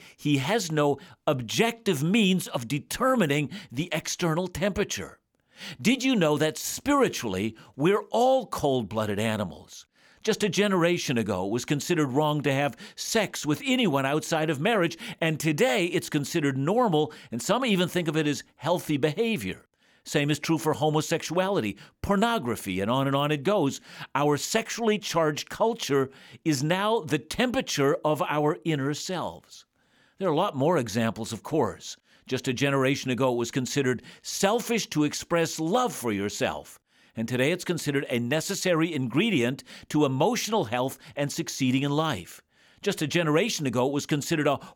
he has no objective means of determining the external temperature. Did you know that spiritually, we're all cold blooded animals? Just a generation ago, it was considered wrong to have sex with anyone outside of marriage, and today it's considered normal, and some even think of it as healthy behavior. Same is true for homosexuality, pornography, and on and on it goes. Our sexually charged culture is now the temperature of our inner selves. There are a lot more examples, of course. Just a generation ago, it was considered selfish to express love for yourself, and today it's considered a necessary ingredient to emotional health and succeeding in life. Just a generation ago, it was considered a